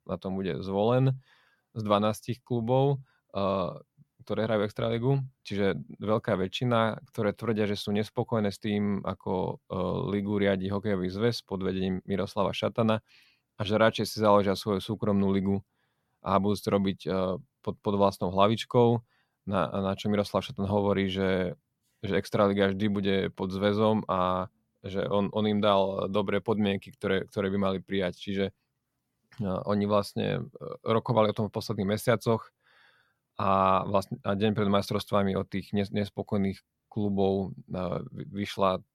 na tom bude zvolen z 12 klubov, ktoré hrajú v Extraligu, čiže veľká väčšina, ktoré tvrdia, že sú nespokojné s tým, ako ligu riadi hokejový zväz pod vedením Miroslava Šatana a že radšej si založia svoju súkromnú ligu a budú to robiť pod vlastnou hlavičkou, na čo Miroslav Šatan hovorí, že, že Extraliga vždy bude pod zväzom a že on, on im dal dobré podmienky, ktoré, ktoré by mali prijať, čiže oni vlastne rokovali o tom v posledných mesiacoch a vlastne a deň pred majstrovstvami od tých nespokojných klubov vyšla